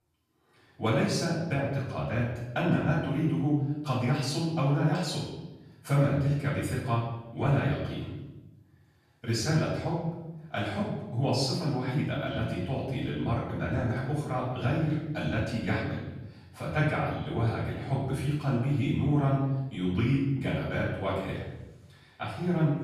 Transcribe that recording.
وليس باعتقادات ان ما تريده قد يحصل او لا يحصل فما تلك بثقه ولا يقين رساله حب الحب هو الصفه الوحيده التي تعطي للمرء ملامح اخرى غير التي يحمل فتجعل لوهج الحب في قلبه نورا يضيء جنبات وجهه اخيرا